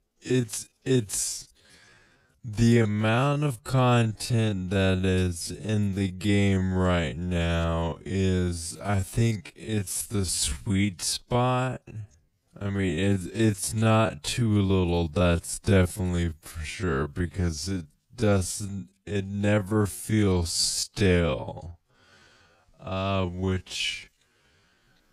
It's it's the amount of content that is in the game right now is I think it's the sweet spot. I mean it, it's not too little. That's definitely for sure because it doesn't it never feels still, uh, which